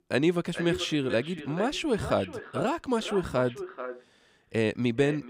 אבקש ממך, שיר, להגיד משהו אחד, רק משהו אחד, אה, מבין